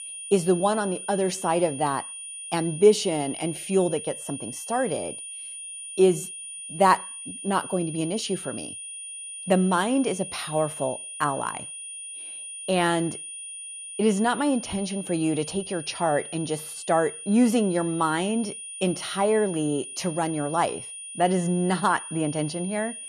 is the one on the other side of that ambition and fuel that gets something started. Is that not going to be an issue for me? The mind is a powerful ally. And it is not my intention for you to take your chart and just start using your mind entirely to run your life. That is not the intention here.